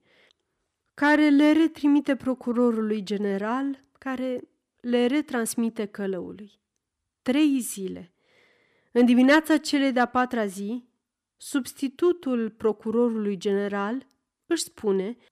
care le retrimite procurorului general, care le retransmite călăului. Trei zile. În dimineața celei de-a patra zi, substitutul procurorului general își spune,